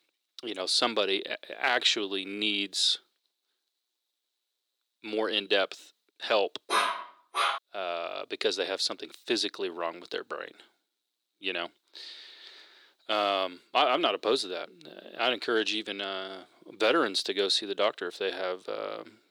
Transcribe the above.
you know, somebody actually needs more in-depth help uh, because they have something physically wrong with their brain you know um, I, i'm not opposed to that i'd encourage even uh, veterans to go see the doctor if they have uh,